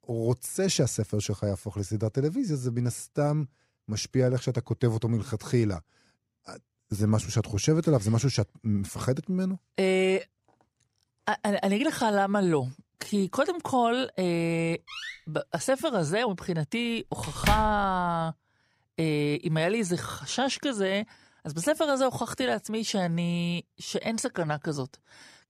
רוצה שהספר שלך יהפוך לסדרת טלוויזיה, זה מן הסתם משפיע על איך שאתה כותב אותו מלכתחילה. זה משהו שאת חושבת עליו? זה משהו שאת מפחדת ממנו? אני אגיד לך למה לא. כי קודם כל, הספר הזה הוא מבחינתי הוכחה, אם היה לי איזה חשש כזה, אז בספר הזה הוכחתי לעצמי שאני, שאין סכנה כזאת.